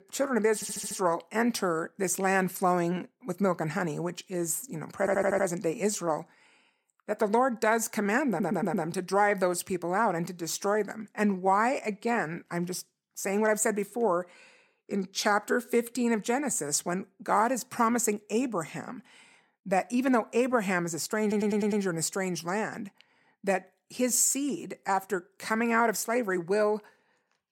children of israel enter this land flowing with milk and honey which is you know present-day israel that the lord does command them to drive those people out and to destroy them and why again i'm just Saying what I've said before in chapter 15 of Genesis, when God is promising Abraham that even though Abraham is a stranger in a strange land, that his seed, after coming out of slavery, will